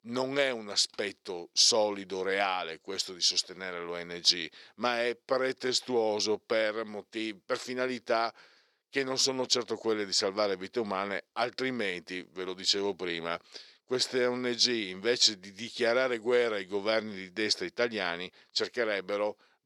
non è un aspetto solido, reale questo di sostenere l'ONG, ma è pretestuoso per motivi, per finalità che non sono certo quelle di salvare vite umane, altrimenti, ve lo dicevo prima, queste ONG invece di dichiarare guerra ai governi di destra italiani, cercherebbero